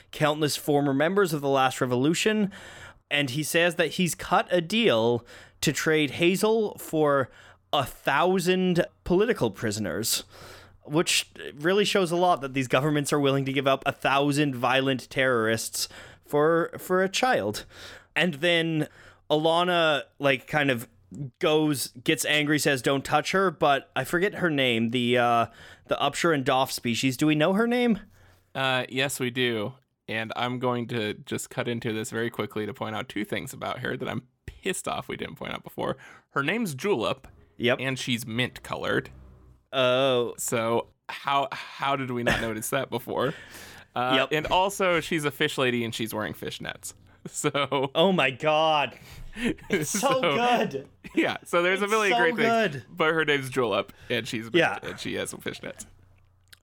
countless former members of the last revolution. and he says that he's cut a deal to trade hazel for a thousand political prisoners, which really shows a lot that these governments are willing to give up a thousand violent terrorists for, for a child. And then Alana like kind of goes, gets angry, says "Don't touch her." But I forget her name. The uh, the Upshur and Doff species. Do we know her name? Uh, yes, we do. And I'm going to just cut into this very quickly to point out two things about her that I'm pissed off we didn't point out before. Her name's Julep. Yep. And she's mint colored. Oh. So how how did we not notice that before? Uh, yep. And also, she's a fish lady, and she's wearing fish nets. So, oh my God, so, it's so good. Yeah, so there's it's a really so great thing. But her name's Julep, and she's a yeah, and she has some fishnets. All